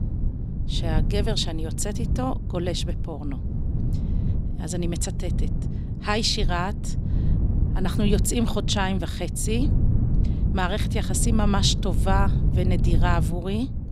שהגבר שאני יוצאת איתו גולש בפורנו. אז אני מצטטת, היי שירת, אנחנו יוצאים חודשיים וחצי, מערכת יחסים ממש טובה ונדירה עבורי,